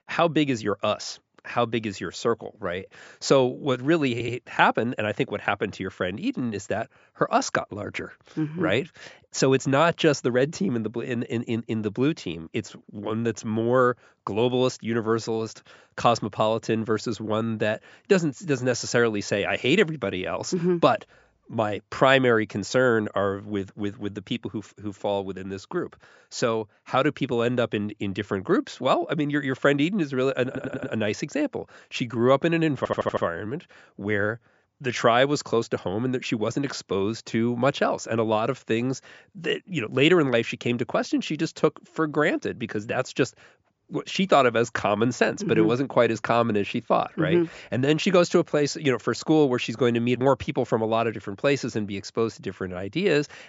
how big is your us? how big is your circle right so what really happened and i think what happened to your friend eden is that her us got larger mm-hmm. right so it's not just the red team in the, in, in, in the blue team it's one that's more globalist universalist cosmopolitan versus one that doesn't doesn't necessarily say i hate everybody else mm-hmm. but my primary concern are with, with, with the people who who fall within this group so how do people end up in in different groups well i mean your your friend eden is really a, a nice example she grew up in an environment where the tribe was close to home and that she wasn't exposed to much else and a lot of things that you know later in life she came to question she just took for granted because that's just what she thought of as common sense, but mm-hmm. it wasn't quite as common as she thought, right? Mm-hmm. And then she goes to a place, you know, for school where she's going to meet more people from a lot of different places and be exposed to different ideas,